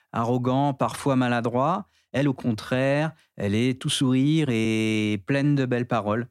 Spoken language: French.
arrogant, parfois maladroit. Elle, au contraire, elle est tout sourire et pleine de belles paroles.